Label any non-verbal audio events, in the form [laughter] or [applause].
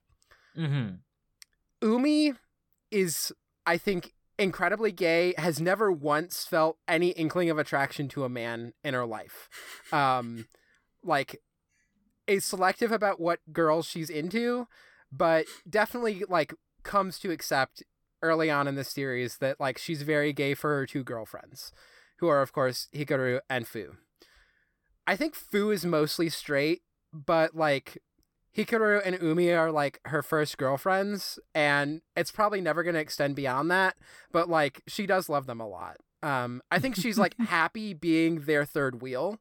Mm-hmm. umi is i think incredibly gay has never once felt any inkling of attraction to a man in her life um like is selective about what girls she's into but definitely like comes to accept early on in the series that like she's very gay for her two girlfriends who are of course hikaru and fu i think fu is mostly straight but like Hikaru and Umi are like her first girlfriends, and it's probably never gonna extend beyond that, but like she does love them a lot. Um I think she's like [laughs] happy being their third wheel.